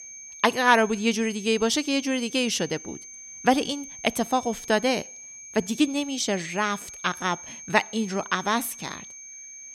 اگر قرار بود یه جور دیگه باشه که یه جور دیگه ای شده بود ولی این اتفاق افتاده و دیگه نمیشه رفت عقب و این رو عوض کرد